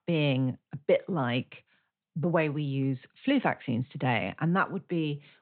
being a bit like the way we use flu vaccines today. And that would be